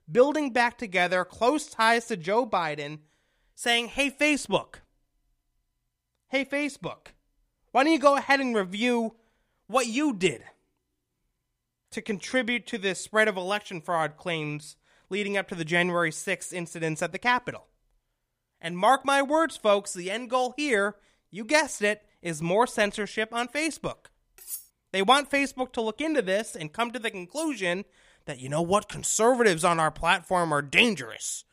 building back together close ties to Joe Biden saying, hey, Facebook, hey, Facebook, why don't you go ahead and review what you did to contribute to the spread of election fraud claims? Leading up to the January 6th incidents at the Capitol. And mark my words, folks, the end goal here, you guessed it, is more censorship on Facebook. They want Facebook to look into this and come to the conclusion that, you know what, conservatives on our platform are dangerous,